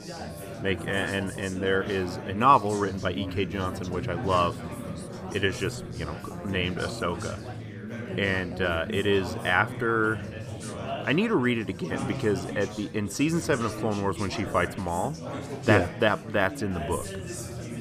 Make and and there is a novel written by E. K. Johnson, which I love. It is just you know named Ahsoka, and uh, it is after. I need to read it again because at the in season seven of Clone Wars, when she fights Maul, that yeah. that that's in the book,